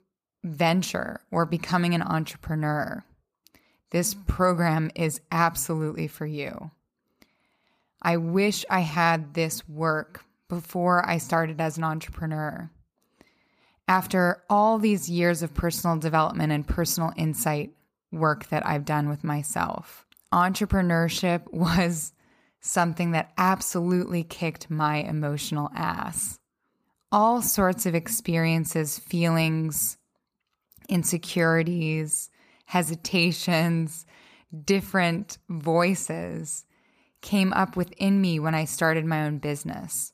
Venture or becoming an entrepreneur, this program is absolutely for you. I wish I had this work before I started as an entrepreneur. After all these years of personal development and personal insight work that I've done with myself, entrepreneurship was something that absolutely kicked my emotional ass. All sorts of experiences, feelings, Insecurities, hesitations, different voices came up within me when I started my own business.